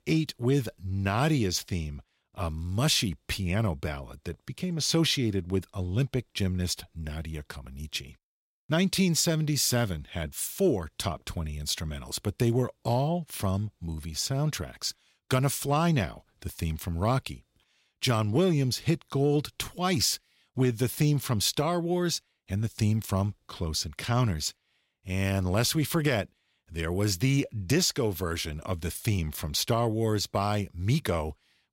eight with Nadia's theme, a mushy piano ballad that became associated with Olympic gymnast Nadia Komenici. 1977 had four top 20 instrumentals, but they were all from movie soundtracks. Gonna Fly Now, the theme from Rocky. John Williams hit gold twice with the theme from Star Wars and the theme from Close Encounters. And lest we forget, there was the disco version of the theme from Star Wars by Miko,